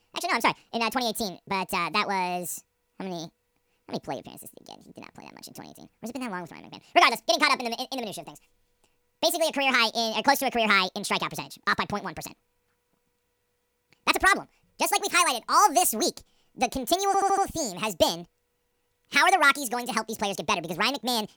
actually no, I'm sorry, in uh, twenty eighteen, but uh that was how many how many plate appearances did he get he did not play that much in 2018 or has it been that long with ryan McMahon? regardless getting caught up in the in the minutiae of things basically a career high in or close to a career high in strikeout percentage off by 0.1 that's a problem just like we've highlighted all this week the continual theme has been how are the rockies going to help these players get better because Ryan McMahon